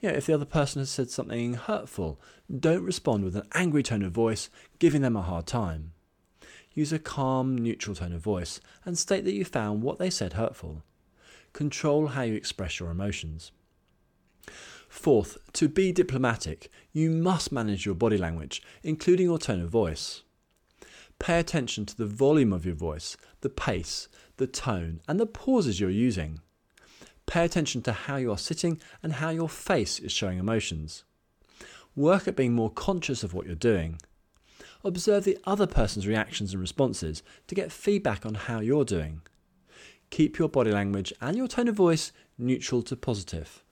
You know, if the other person has said something hurtful, don't respond with an angry tone of voice, giving them a hard time. Use a calm, neutral tone of voice and state that you found what they said hurtful. Control how you express your emotions. Fourth, to be diplomatic, you must manage your body language, including your tone of voice. Pay attention to the volume of your voice, the pace, the tone, and the pauses you're using. Pay attention to how you are sitting and how your face is showing emotions. Work at being more conscious of what you're doing. Observe the other person's reactions and responses to get feedback on how you're doing. Keep your body language and your tone of voice neutral to positive.